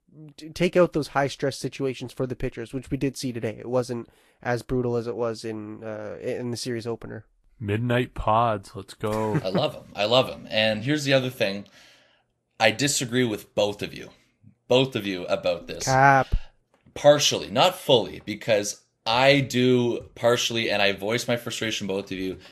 uh, t- take out those high stress situations for the pitchers, which we did see today. It wasn't as brutal as it was in uh, in the series opener. Midnight pods. Let's go. I love them. I love them. And here's the other thing I disagree with both of you, both of you about this. Cap. Partially, not fully, because I do partially, and I voice my frustration, both of you.